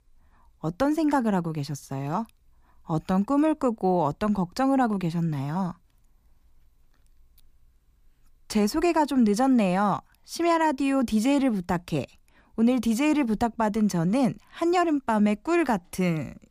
어떤 생각을 하고 계셨어요? 어떤 꿈을 꾸고 어떤 걱정을 하고 계셨나요? 제 소개가 좀 늦었네요. 심야 라디오 DJ를 부탁해. 오늘 DJ를 부탁받은 저는 한여름밤의 꿀 같은